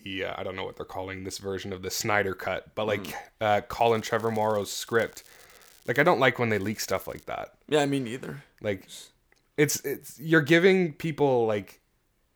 uh, i don't know what they're calling this version of the snyder cut but like mm. uh colin trevor morrow's script like i don't like when they leak stuff like that yeah i mean either like it's it's you're giving people like